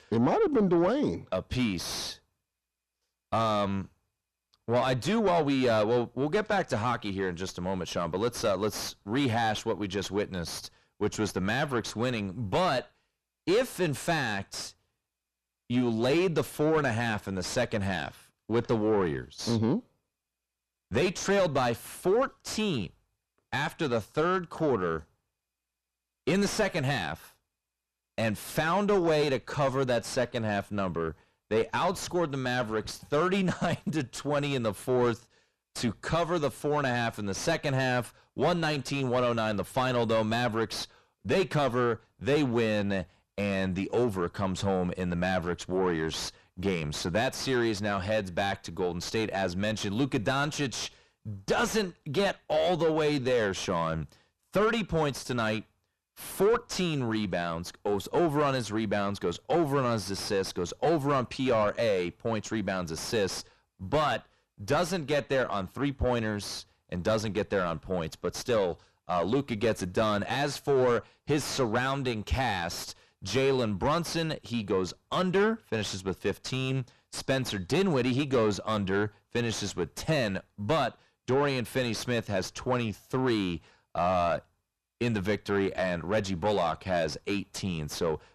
It might have been Dwayne a piece. Um, well, I do. While we, uh, well, we'll get back to hockey here in just a moment, Sean. But let's uh, let's rehash what we just witnessed, which was the Mavericks winning. But if in fact you laid the four and a half in the second half with the Warriors, mm-hmm. they trailed by fourteen after the third quarter. In the second half and found a way to cover that second half number. They outscored the Mavericks 39 to 20 in the fourth to cover the four and a half in the second half. 119-109 the final though. Mavericks they cover, they win and the over comes home in the Mavericks Warriors game. So that series now heads back to Golden State as mentioned. Luka Doncic doesn't get all the way there, Sean. 30 points tonight. 14 rebounds goes over on his rebounds goes over on his assists goes over on pra points rebounds assists but doesn't get there on three pointers and doesn't get there on points but still uh, Luca gets it done as for his surrounding cast Jalen Brunson he goes under finishes with 15 Spencer Dinwiddie he goes under finishes with 10 but Dorian Finney Smith has 23. Uh, in the victory, and Reggie Bullock has 18. So